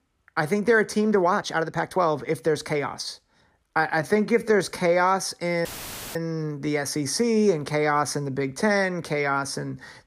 I think they're a team to watch out of the Pac-12. If there's chaos, I, I think if there's chaos in the SEC and chaos in the Big Ten, chaos in